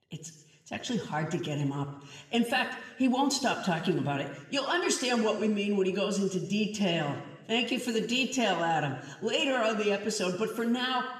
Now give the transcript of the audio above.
It's it's actually hard to get him up. In fact, he won't stop talking about it. You'll understand what we mean when he goes into detail. Thank you for the detail, Adam, later on the episode. But for now,